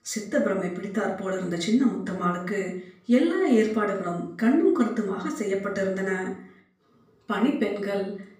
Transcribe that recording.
சித்த பிரமை இருந்த சின்ன முத்தமாளுக்கு எல்லா ஏற்பாடுகளும் கண்ணும் கருத்துமாக செய்யப்பட்டிருந்தன பணிப்பெண்கள்